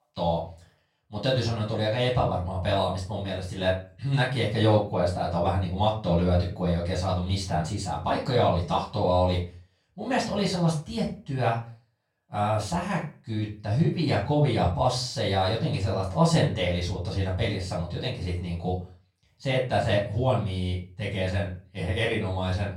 mutta täytyy sanoa, että oli aika epävarmaa pelaamista mun mielestä sille, näki ehkä joukkueesta, että on vähän niin kuin mattoa lyöty, kun ei oikein saatu mistään sisään. Paikkoja oli, tahtoa oli. Mun mielestä oli sellaista tiettyä ää, äh, hyviä kovia passeja, jotenkin sellaista asenteellisuutta siinä pelissä, mutta jotenkin sitten niin kuin se, että se huomioi tekee sen erinomaisen